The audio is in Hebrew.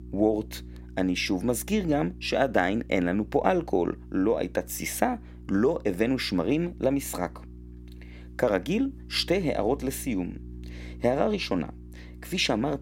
וורט. אני שוב מזכיר גם שעדיין אין לנו פה אלכוהול, לא הייתה תסיסה, לא הבאנו שמרים למשחק. כרגיל, שתי הערות לסיום. הערה ראשונה כפי